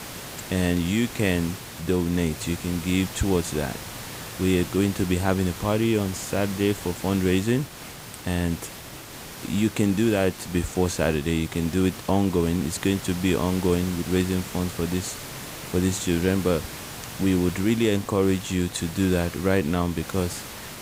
and you can donate you can give towards that we are going to be having a party on Saturday for fundraising and you can do that before Saturday. You can do it ongoing. It's going to be ongoing with raising funds for this for these children. But we would really encourage you to do that right now because